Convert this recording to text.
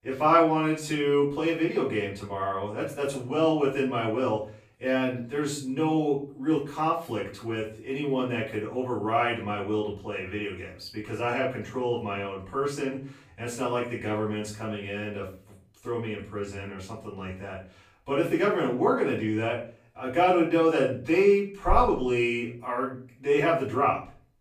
If I wanted to play a video game tomorrow, that's that's well within my will, and there's no real conflict with anyone that could override my will to play video games because I have control of my own person, and it's not like the government's coming in to f- throw me in prison or something like that. But if the government were going to do that, uh, God would know that they probably are. They have the drop.